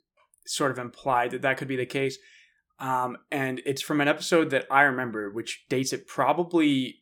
sort of implied that that could be the case, um, and it's from an episode that I remember, which dates it probably